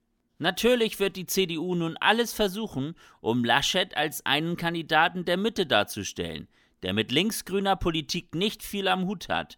natürlich wird die cdu nun alles versuchen um laschet als einen kandidaten der mitte darzustellen der mit linksgrüner politik nicht viel am hut hat